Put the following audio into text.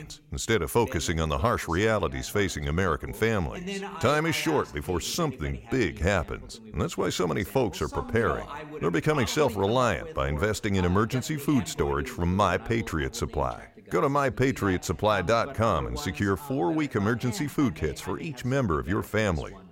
instead of focusing on the harsh realities facing American families. Time is short before something big happens, and that's why so many folks are preparing. They're becoming self reliant by investing in emergency food storage from My Patriot Supply. Go to MyPatriotsupply.com and secure four week emergency food kits for each member of your family.